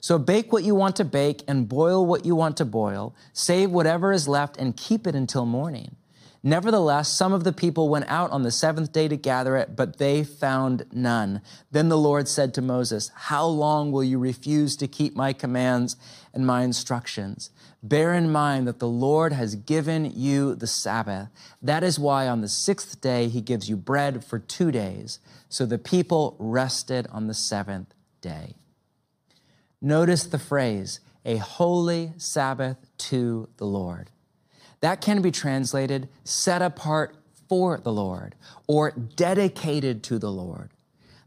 So bake what you want to bake and boil what you want to boil, save whatever is left and keep it until morning. Nevertheless, some of the people went out on the seventh day to gather it, but they found none. Then the Lord said to Moses, How long will you refuse to keep my commands and my instructions? Bear in mind that the Lord has given you the Sabbath. That is why on the sixth day he gives you bread for two days. So the people rested on the seventh day. Notice the phrase a holy Sabbath to the Lord that can be translated set apart for the lord or dedicated to the lord